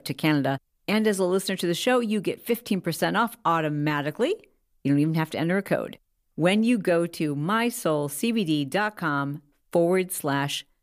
to Canada. And as a listener to the show, you get 15% off automatically. You don't even have to enter a code when you go to mysoulcbd.com forward slash.